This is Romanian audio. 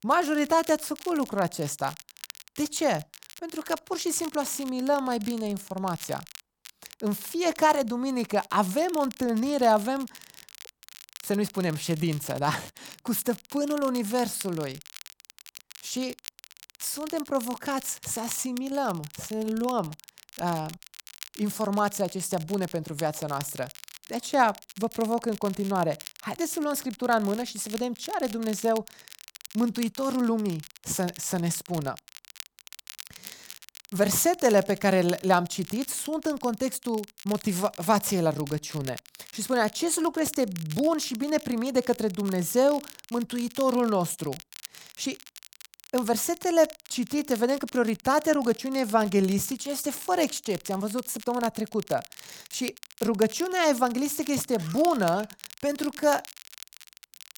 Majoritatea ați făcut lucrul acesta. De ce? Pentru că pur și simplu asimilăm mai bine informația. În fiecare duminică avem o întâlnire, avem, să nu-i spunem ședință, da? cu stăpânul Universului. Și suntem provocați să asimilăm, să luăm uh, informații acestea bune pentru viața noastră. De aceea vă provoc în continuare. Haideți să luăm scriptura în mână și să vedem ce are Dumnezeu Mântuitorul Lumii să, să ne spună. Versetele pe care le-am citit sunt în contextul motivației la rugăciune. Și spune: Acest lucru este bun și bine primit de către Dumnezeu Mântuitorul nostru. Și în versetele citite vedem că prioritatea rugăciunii evanghelistice este fără excepție. Am văzut săptămâna trecută. Și rugăciunea evanghelistică este bună pentru că